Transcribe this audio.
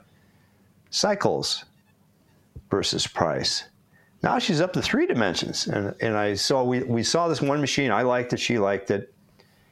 cycles versus price. Now she's up to three dimensions. And, and I saw, we, we saw this one machine. I liked it. She liked it.